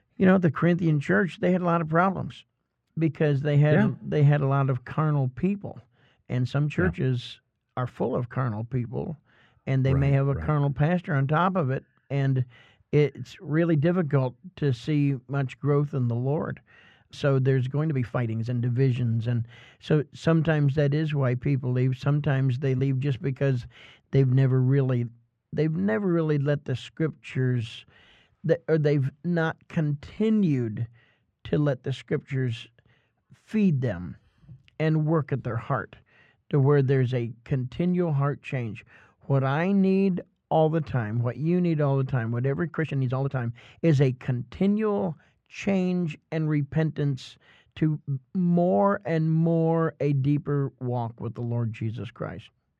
you know, the Corinthian church, they had a lot of problems because they had yeah. they had a lot of carnal people. And some churches yeah. are full of carnal people and they right, may have a right. carnal pastor on top of it and it's really difficult to see much growth in the Lord. So there's going to be fightings and divisions, and so sometimes that is why people leave. Sometimes they leave just because they've never really, they've never really let the scriptures, or they've not continued to let the scriptures feed them and work at their heart to where there's a continual heart change. What I need all the time, what you need all the time, what every Christian needs all the time, is a continual. Change and repentance to more and more a deeper walk with the Lord Jesus Christ.